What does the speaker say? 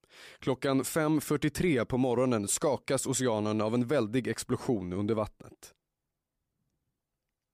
Klockan 5.43 på morgonen skakas oceanen av en väldig explosion under vattnet.